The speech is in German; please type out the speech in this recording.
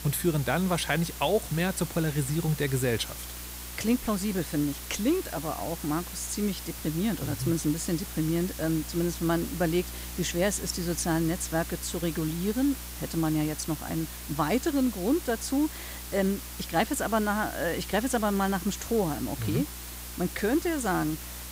und führen dann wahrscheinlich auch mehr zur Polarisierung der Gesellschaft. Klingt plausibel, finde ich. Klingt aber auch, Markus, ziemlich deprimierend oder mhm. zumindest ein bisschen deprimierend. Ähm, zumindest wenn man überlegt, wie schwer es ist, die sozialen Netzwerke zu regulieren, hätte man ja jetzt noch einen weiteren Grund dazu. Ähm, ich greife jetzt aber nach, äh, ich greife jetzt aber mal nach dem Strohhalm, okay? Mhm. Man könnte ja sagen,